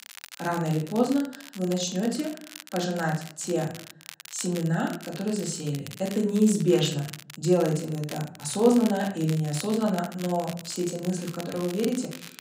Рано или поздно вы начнете пожинать те семена, которые засеяли. Это неизбежно. Делаете вы это осознанно или неосознанно, но все те мысли, в которые вы верите,